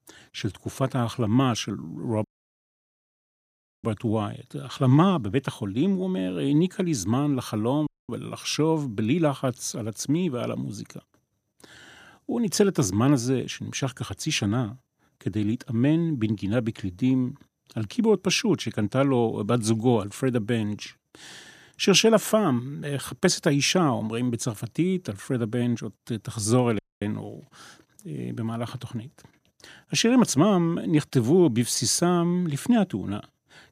של תקופת ההחלמה של רוברט ווייט ההחלמה בבית החולים, הוא אומר, העניקה לי זמן לחלום ולחשוב בלי לחץ על עצמי ועל המוזיקה. הוא ניצל את הזמן הזה, שנמשך כחצי שנה, כדי להתאמן בנגינה בקלידים על כיבור פשוט שקנתה לו בת זוגו, אלפרדה בנג'. שרשילה פאם, חפש את האישה, אומרים בצרפתית, אלפרדה בנג' עוד תחזור אלינו במהלך התוכנית. השירים עצמם נכתבו בבסיסם לפני התאונה,